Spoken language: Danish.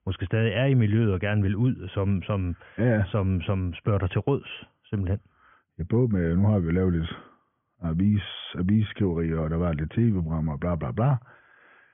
måske stadig er i miljøet og gerne vil ud, som, som, ja. som, som spørger dig til råds, simpelthen. Jeg ja, på med, nu har vi lavet lidt avis, og der var lidt tv og bla bla bla.